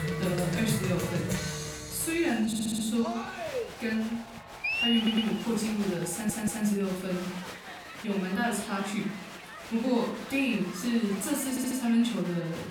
得了二十六分，虽然说跟他原本破纪录的三十六分有蛮大的差距，不过 Dame 是这次三分球的